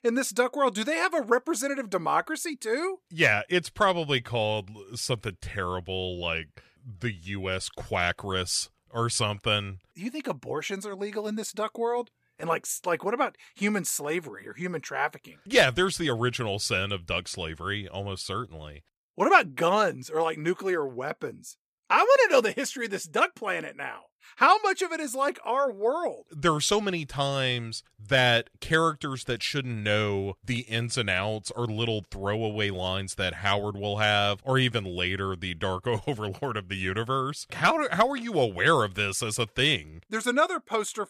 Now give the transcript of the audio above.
in this duck world do they have a representative democracy too yeah it's probably called something terrible like the u.s quackress or something do you think abortions are legal in this duck world and like like what about human slavery or human trafficking? Yeah, there's the original sin of duck slavery almost certainly. What about guns or like nuclear weapons? I want to know the history of this duck planet now how much of it is like our world there are so many times that characters that shouldn't know the ins and outs are little throwaway lines that howard will have or even later the dark overlord of the universe how, how are you aware of this as a thing there's another poster